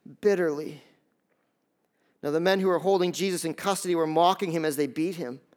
bitterly. Now, the men who were holding Jesus in custody were mocking him as they beat him.